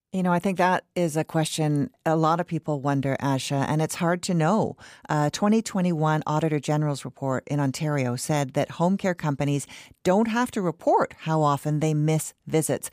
You know, I think that is a question a lot of people wonder, Asha, and it's hard to know. A uh, 2021 Auditor General's report in Ontario said that home care companies. Don't have to report how often they miss visits.